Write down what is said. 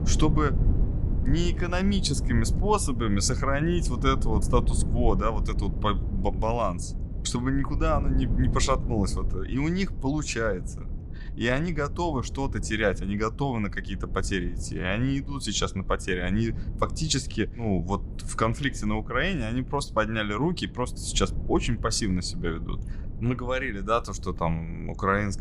чтобы не экономическими способами сохранить вот этот вот статус-кво, да, вот этот баланс, чтобы никуда оно не пошатнулось вот и у них получается. И они готовы что-то терять, они готовы на какие-то потери идти. И они идут сейчас на потери. Они фактически, ну, вот в конфликте на Украине, они просто подняли руки и просто сейчас очень пассивно себя ведут. Мы говорили, да, то, что там